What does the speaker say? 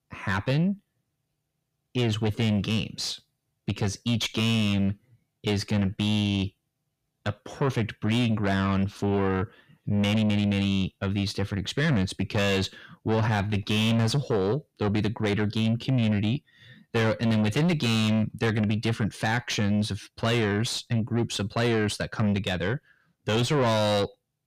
happen is within games, because each game is going to be a perfect breeding ground for many, many, many of these different experiments, because we'll have the game as a whole, there'll be the greater game community. There, and then within the game, there are going to be different factions of players and groups of players that come together. Those are all;